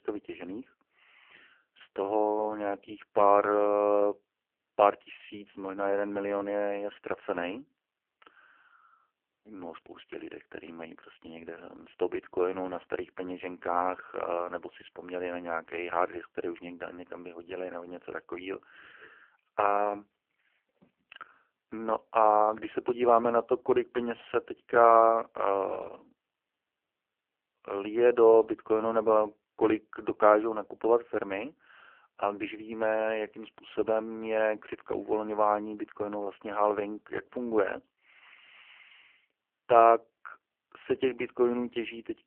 vytěžených, z toho nějakých pár, pár tisíc, možná jeden milion je, je ztracený. Vím spoustě lidí, kteří mají prostě někde 100 bitcoinů na starých peněženkách, nebo si vzpomněli na nějaký hard disk, který už někde, někam by vyhodili, nebo něco takového. No, a když se podíváme na to, kolik peněz se teďka uh, lije do bitcoinu nebo kolik dokážou nakupovat firmy, a když víme, jakým způsobem je křivka uvolňování bitcoinu vlastně halving, jak funguje, tak se těch bitcoinů těží